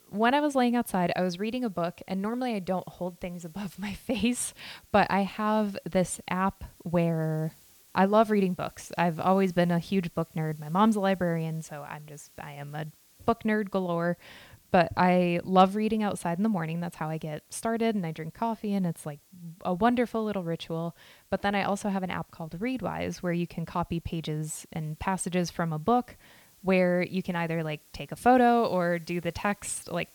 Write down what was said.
when i was laying outside i was reading a book and normally i don't hold things above my face but i have this app where I love reading books. I've always been a huge book nerd. My mom's a librarian, so I'm just I am a book nerd galore. But I love reading outside in the morning. That's how I get started and I drink coffee and it's like a wonderful little ritual. But then I also have an app called Readwise where you can copy pages and passages from a book where you can either like take a photo or do the text, like